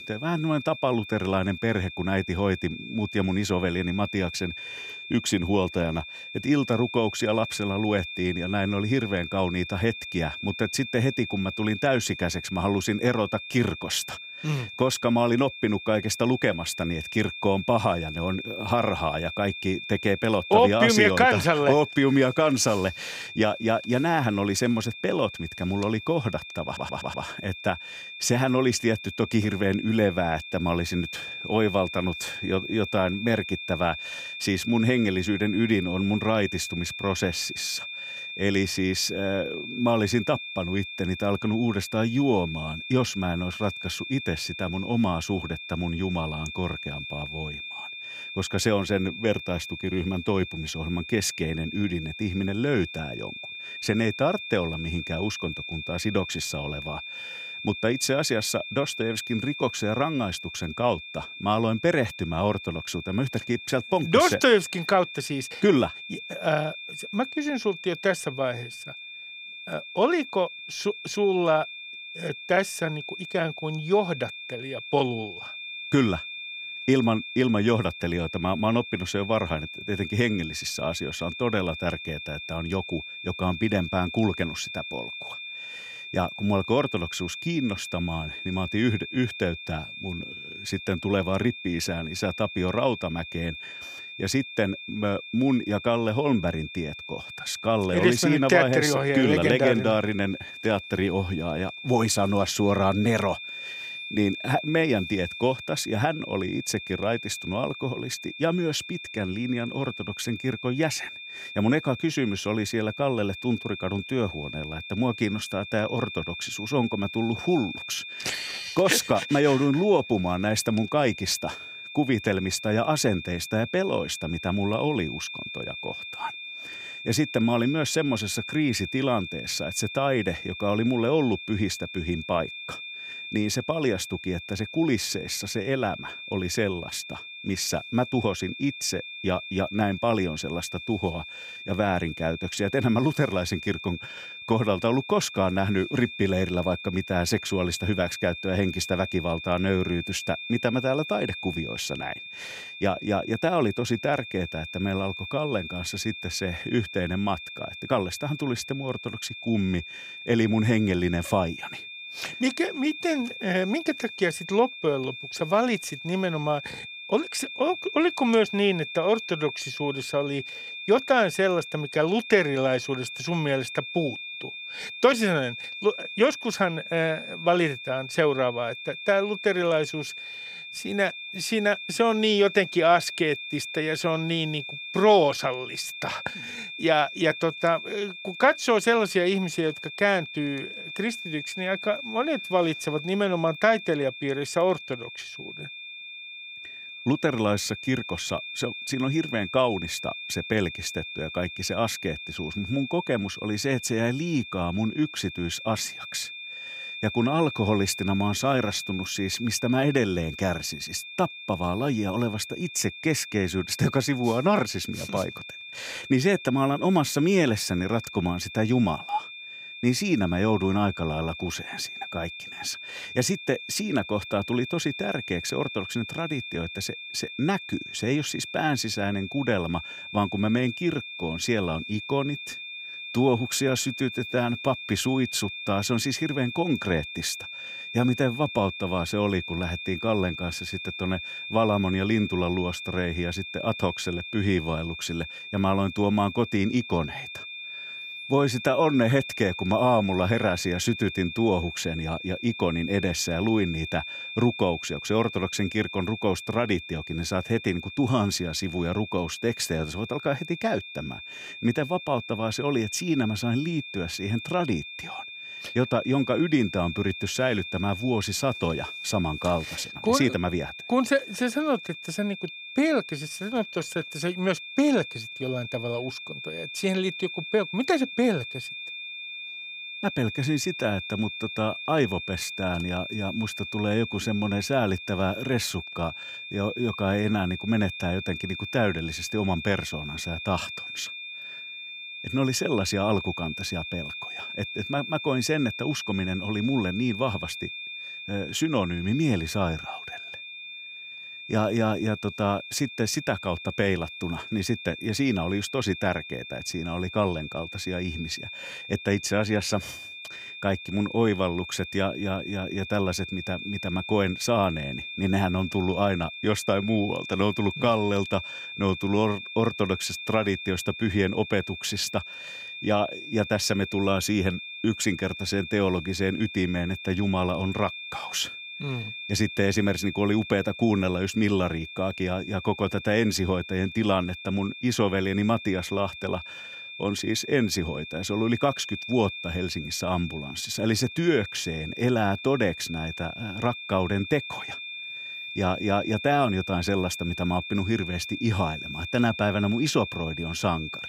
Vähän noin tapa luterilainen perhe, kun äiti hoiti mut ja mun isoveljeni Matiaksen yksinhuoltajana. Että iltarukouksia lapsella luettiin ja näin oli hirveän kauniita hetkiä. Mutta sitten heti, kun mä tulin täysikäiseksi, mä halusin erota kirkosta. Mm. Koska mä olin oppinut kaikesta lukemastani, että kirkko on paha ja ne on harhaa ja kaikki tekee pelottavia Opiumia asioita. Oppiumia kansalle. kansalle. Ja, ja Ja näähän oli semmoiset pelot, mitkä mulla oli kohdattava. Että sehän olisi tietty toki hirveän ylevää, että mä olisin nyt oivaltanut jo, jotain merkittävää. Siis mun hengellisyyden ydin on mun raitistumisprosessissa. Eli siis äh, mä olisin tappanut itteni tai alkanut uudestaan juomaan, jos mä en olisi ratkaissut itse sitä mun omaa suhdetta mun jumalaan korkeampaan voimaan, koska se on sen vertaistukiryhmän toipumisohjelman keskeinen ydin, että ihminen löytää jonkun. Sen ei tarvitse olla mihinkään uskontokuntaa sidoksissa olevaa, mutta itse asiassa Dostoevskin rikoksen ja rangaistuksen kautta mä aloin perehtymään ortodoksuuteen. Dostoevskin kautta siis. Kyllä. Ja, äh, mä kysyn sulti jo tässä vaiheessa, äh, oliko su- sulla tässä niin kuin ikään kuin polulla. Kyllä. Ilman, ilman johdattelijoita. Mä, mä oon oppinut sen jo varhain, että tietenkin hengellisissä asioissa on todella tärkeää, että on joku, joka on pidempään kulkenut sitä polkua. Ja kun mulla alkoi ortodoksuus kiinnostamaan, niin mä otin yhteyttä mun sitten tulevaan rippiisään, isään isä Tapio Rautamäkeen. Ja sitten mun ja Kalle Holmbergin tiet kohtas. Kalle Edes oli siinä vaiheessa ja kyllä legendaarinen teatteriohjaaja, voi sanoa suoraan Nero niin meidän tiet kohtas ja hän oli itsekin raitistunut alkoholisti ja myös pitkän linjan ortodoksen kirkon jäsen. Ja mun eka kysymys oli siellä Kallelle Tunturikadun työhuoneella, että mua kiinnostaa tämä ortodoksisuus, onko mä tullut hulluksi, koska mä jouduin luopumaan näistä mun kaikista kuvitelmista ja asenteista ja peloista, mitä mulla oli uskontoja kohtaan. Ja sitten mä olin myös semmoisessa kriisitilanteessa, että se taide, joka oli mulle ollut pyhistä pyhin paikka, niin se paljastuki, että se kulisseissa se elämä oli sellaista, missä mä tuhosin itse ja, ja näin paljon sellaista tuhoa ja väärinkäytöksiä. Et enhän mä luterlaisen kirkon kohdalta ollut koskaan nähnyt rippileirillä vaikka mitään seksuaalista, hyväksikäyttöä, henkistä, väkivaltaa, nöyryytystä, mitä mä täällä taidekuvioissa näin. Ja, ja, ja tää oli tosi tärkeää, että meillä alkoi Kallen kanssa sitten se yhteinen matka, että Kallestahan tuli sitten muortodoksi kummi, eli mun hengellinen fajani. Mikä, miten, minkä takia sitten loppujen lopuksi sä valitsit nimenomaan, oliko, oliko myös niin, että ortodoksisuudessa oli jotain sellaista, mikä luterilaisuudesta sun mielestä puuttuu? Toisin sanoen, joskushan valitetaan seuraavaa, että tämä luterilaisuus, siinä, siinä, se on niin jotenkin askeettista ja se on niin, niin kuin proosallista. Mm. Ja, ja tota, kun katsoo sellaisia ihmisiä, jotka kääntyy kristityksi, niin aika monet valitsevat nimenomaan taiteilijapiirissä ortodoksisuuden. Luterilaisessa kirkossa, se, on, siinä on hirveän kaunista se pelkistetty ja kaikki se askeettisuus, mutta mun kokemus oli se, että se jäi liikaa mun yksityisasiaksi. Ja kun alkoholistina mä oon sairastunut siis, mistä mä edelleen kärsin, siis tappavaa lajia olevasta itsekeskeisyydestä, joka sivuaa narsismia paikoten, niin se, että mä alan omassa mielessäni ratkomaan sitä Jumalaa, niin siinä mä jouduin aika lailla kuseen siinä kaikkinensa. Ja sitten siinä kohtaa tuli tosi tärkeäksi se ortodoksinen traditio, että se, se, näkyy. Se ei ole siis päänsisäinen kudelma, vaan kun mä menen kirkkoon, siellä on ikonit, tuohuksia sytytetään, pappi suitsuttaa. Se on siis hirveän konkreettista. Ja miten vapauttavaa se oli, kun lähdettiin Kallen kanssa sitten tuonne Valamon ja Lintulan luostareihin ja sitten Athokselle pyhiinvaelluksille. Ja mä aloin tuomaan kotiin ikoneita. Voi sitä onne hetkeä, kun mä aamulla heräsin ja sytytin tuohuksen ja, ja ikonin edessä ja luin niitä rukouksia. Kun se ortodoksen kirkon rukoustraditiokin, niin saat heti niin kuin tuhansia sivuja rukoustekstejä, joita voit alkaa heti käyttämään. Miten vapauttavaa se oli, että siinä mä sain liittyä siihen traditioon, jota, jonka ydintä on pyritty säilyttämään vuosisatoja samankaltaisena. Kun, siitä mä vietin. Kun sä se, se sanot, että se niinku. Pelkäsit, sä sanoit tuossa, että sä myös pelkäsit jollain tavalla uskontoja, että siihen liittyy joku pelko. Mitä se pelkäsit? Mä pelkäsin sitä, että mut tota aivopestään ja, ja musta tulee joku semmoinen säälittävää ressukkaa, joka ei enää niinku menettää jotenkin niinku täydellisesti oman persoonansa ja tahtonsa. Et ne oli sellaisia alkukantaisia pelkoja. Että et mä, mä koin sen, että uskominen oli mulle niin vahvasti synonyymi mielisairaudelle. Ja, ja, ja tota, sitten sitä kautta peilattuna, niin sitten, ja siinä oli just tosi tärkeetä, että siinä oli Kallen kaltaisia ihmisiä. Että itse asiassa kaikki mun oivallukset ja, ja, ja, ja tällaiset, mitä, mitä mä koen saaneeni, niin nehän on tullut aina jostain muualta. Ne on tullut ja. Kallelta, ne on tullut ortodoksista traditioista, pyhien opetuksista. Ja, ja tässä me tullaan siihen yksinkertaiseen teologiseen ytimeen, että Jumala on rakkaus. Mm. Ja sitten esimerkiksi oli upeaa kuunnella just Millariikkaakin ja, ja koko tätä ensihoitajien tilannetta. Mun isoveljeni Matias Lahtela on siis ensihoitaja. Se oli yli 20 vuotta Helsingissä ambulanssissa. Eli se työkseen elää todeksi näitä rakkauden tekoja. Ja, ja, ja tämä on jotain sellaista, mitä mä oon oppinut hirveästi ihailemaan. Tänä päivänä mun isoproidi on